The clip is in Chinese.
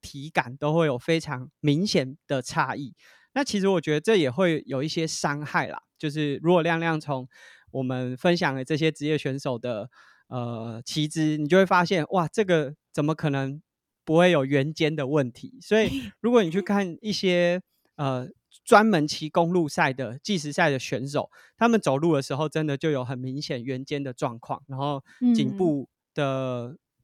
体感都会有非常明显的差异。那其实我觉得这也会有一些伤害啦，就是如果亮亮从我们分享的这些职业选手的呃骑姿，你就会发现哇，这个怎么可能？不会有圆肩的问题，所以如果你去看一些呃专门骑公路赛的计时赛的选手，他们走路的时候真的就有很明显圆肩的状况，然后颈部的、嗯